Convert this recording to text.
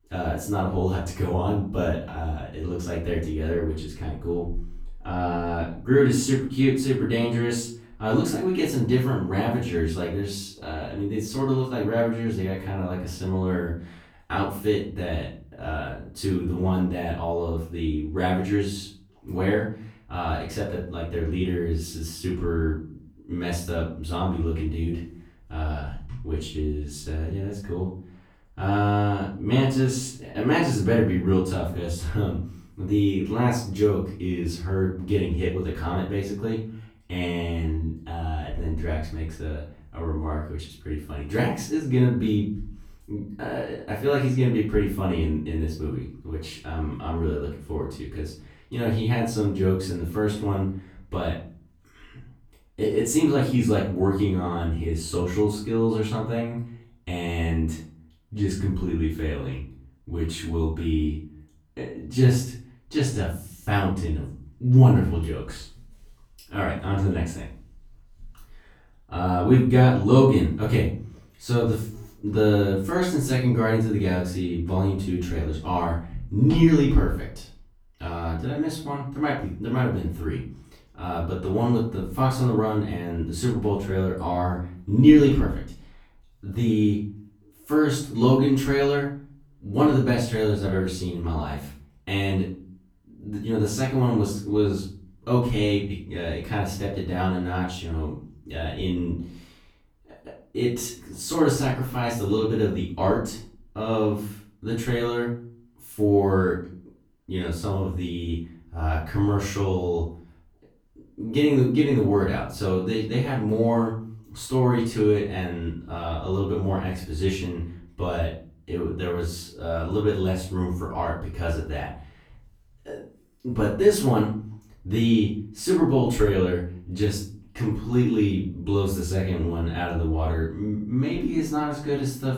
Uh, it's not a whole lot to go on, but uh, it looks like they're together, which is kind of cool. Uh, Groot is super cute, super dangerous. Uh, it looks like we get some different Ravagers. Like, there's, uh, I mean, they sort of look like Ravagers. They got kind of like a similar outfit that uh, to the one that all of the Ravagers wear, uh, except that like their leader is this super messed up zombie-looking dude, uh, which is uh, yeah, that's cool. Uh, Mantis, Mantis better be real tough, guys, um, the last joke is her getting hit with a comet, basically, and, uh, then Drax makes a, a remark, which is pretty funny, Drax is gonna be, uh, I feel like he's gonna be pretty funny in, in this movie, which, um, I'm really looking forward to, because, you know, he had some jokes in the first one, but, it, it seems like he's, like, working on his social skills or something, and just completely failing which will be just just a fountain of wonderful jokes. All right, on to the next thing. Uh we've got Logan. Okay. So the f- the first and second guardians of the galaxy volume 2 trailers are nearly perfect. Uh did I miss one? There might be there might have been three. Uh, but the one with the Fox on the Run and the Super Bowl trailer are nearly perfect. The First Logan trailer, one of the best trailers I've ever seen in my life, and th- you know the second one was was okay. Uh, it kind of stepped it down a notch, you know. Uh, in it sort of sacrificed a little bit of the art of the trailer for you know some of the uh, commercial getting the, getting the word out. So they, they had more. Story to it and uh, a little bit more exposition, but it there was uh, a little bit less room for art because of that. Uh, but this one, the Super Bowl trailer, just completely blows the second one out of the water. M- maybe it's not as good as the